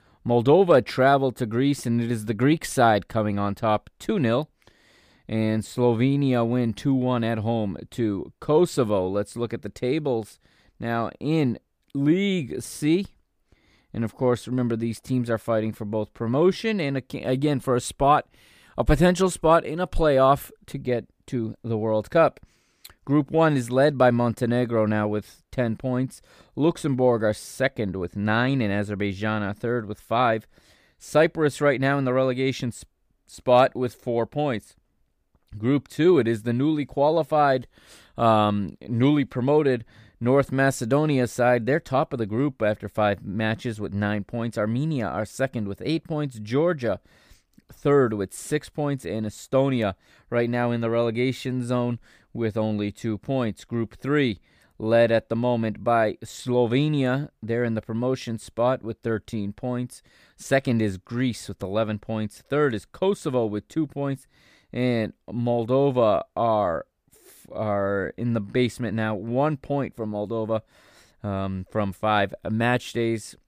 Moldova travel to Greece, and it is the Greek side coming on top 2 0. And Slovenia win 2 1 at home to Kosovo. Let's look at the tables now in League C. And of course, remember these teams are fighting for both promotion and, again, for a spot a potential spot in a playoff to get to the world cup group one is led by montenegro now with ten points luxembourg are second with nine and azerbaijan are third with five cyprus right now in the relegation s- spot with four points group two it is the newly qualified um, newly promoted north macedonia side they're top of the group after five matches with nine points armenia are second with eight points georgia Third with six points in Estonia, right now in the relegation zone with only two points, Group three led at the moment by Slovenia, they're in the promotion spot with thirteen points. Second is Greece with eleven points. Third is Kosovo with two points, and Moldova are are in the basement now, one point from Moldova um from five match days